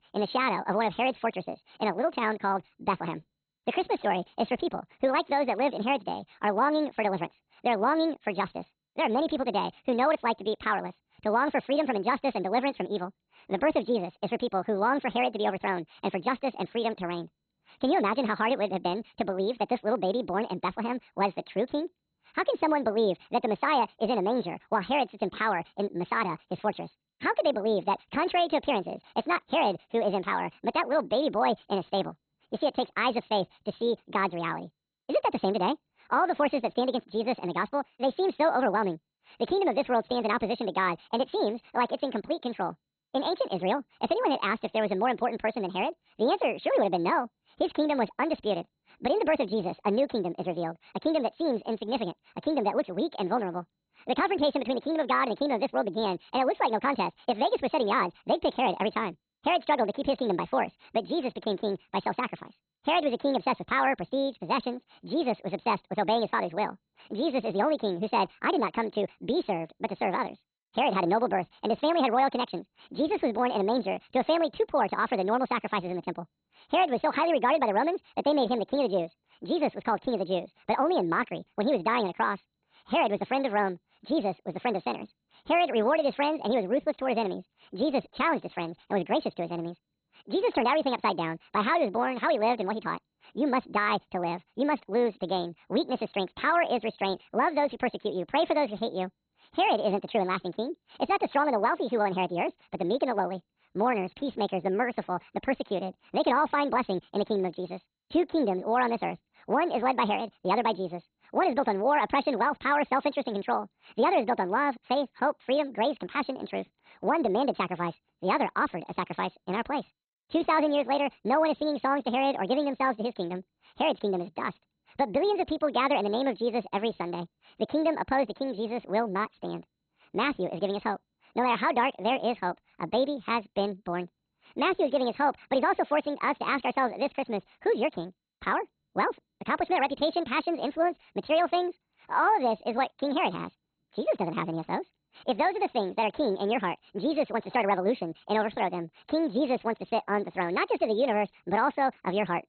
in the shadow of one of Herod's fortresses in a little town called Bethlehem. The Christmas story is for people who, like those that lived in Herod's day, are longing for deliverance, they're longing for justice. There are many people today who know what it's like to be powerless, to long for freedom from injustice and deliverance from evil. The birth of Jesus is for people who long for Herod to be overthrown and for justice and freedom to reign. Can you imagine how hard it would have been to believe that this little baby born in Bethlehem was the true king? How can someone believe that the Messiah is in a manger while Herod sits in power in Masada his fortress? How could they believe that contrary to appearances, it's not Herod who is in power, but that little baby boy in a stable? You see it takes eyes of faith to see God's reality. Isn't that the same today? All the forces that stand against Jesus and the gospel, they seem so overwhelming. The kingdom of this world stands in opposition to God, and it seems like it's in complete control. In ancient Israel, if anyone had asked if there was a more important person than Herod, the answer surely would have been no. His kingdom was undisputed. But in the birth of Jesus, a new kingdom is revealed, a kingdom that seems insignificant, a kingdom that looks weak and vulnerable. The confrontation between the kingdom of God and the kingdom of this world began, and it looks like no contest. If Vegas was setting the odds, they'd pick Herod every time. Herod struggled to keep his kingdom by force, but Jesus became king by self sacrifice. Herod was a king obsessed with power, prestige, possessions. Jesus was obsessed with obeying his father's will. Jesus is the only king who said, I did not come to be served, but to serve others. Herod had a noble birth and his family had royal connections. Jesus was born in a manger to a family too poor to offer the normal sacrifices in the temple. Herod was so highly regarded by the Romans that they made him the king of the Jews. Jesus was called king of the Jews, but only in mockery when he was dying on a cross. Herod was the friend of Rome. Jesus was the friend of sinners. Herod rewarded his friends and he was ruthless toward his enemies. Jesus challenged his friends and was gracious to his enemies. Jesus turned everything upside down by how he was born, how he lived, and what he taught. You must die to live, you must lose to gain. Weakness is strength, power is restraint. Love those who persecute you, pray for those who hate you. Herod isn't the true and lasting king. It's not the strong and the wealthy who will inherit the earth, but the meek and the lowly. Mourners, peacemakers, the merciful, the persecuted, they can all find blessing in the kingdom of Jesus. Two kingdoms war on this earth. One is led by Herod, the other by Jesus. One is built on war, oppression, wealth, power, self interest, and control. The other is built on love, faith, hope, freedom, grace, compassion, and truth. One demanded sacrifice, the other offered a sacrifice in our place. 2,000 years later, no one is singing songs to Herod or giving themselves to his kingdom. Herod's kingdom is dust. But billions of people gather in the name of Jesus every Sunday. The kingdom opposed to King Jesus will not stand. Matthew is giving us hope. No matter how dark, there is hope. A baby has been born. Matthew is giving his hope, but he's also forcing us to ask ourselves this Christmas, who's your king? Power, wealth, accomplishment, reputation, passions, influence, material things? All of this is what King Herod has. Jesus doesn't have any of those. If those are the things that are king in your heart, Jesus wants to start a revolution and overthrow them. King Jesus wants to sit on the throne, not just of the universe, but also of your heart,